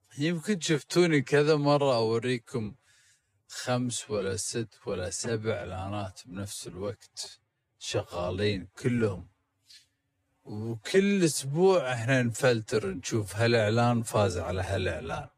يمكن شفتوني كذا مره اوريكم خمس ولا ست ولا سبع اعلانات بنفس الوقت شغالين كلهم وكل اسبوع احنا نفلتر نشوف هل فاز على هالإعلان اعلان